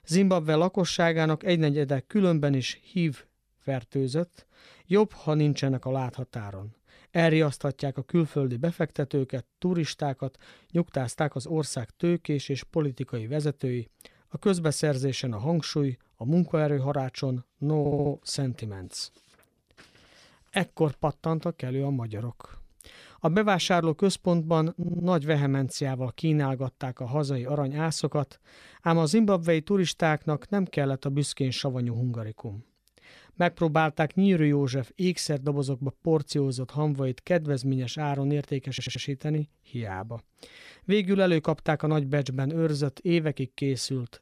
Zimbabve lakosságának egynegyedek különben is hív fertőzött, jobb, ha nincsenek a láthatáron. Elriaszthatják a külföldi befektetőket, turistákat, nyugtázták az ország tőkés és politikai vezetői. A közbeszerzésen a hangsúly, a munkaerő harácson no sentiments ekkor pattantak elő a magyarok. A bevásárló központban nagy vehemenciával kínálgatták a hazai aranyászokat, ám a zimbabvei turistáknak nem kellett a büszkén savanyú hungarikum. Megpróbálták Nyírő József ékszer dobozokba porciózott hamvait kedvezményes áron értékesíteni, hiába. Végül előkapták a nagy becsben őrzött, évekig készült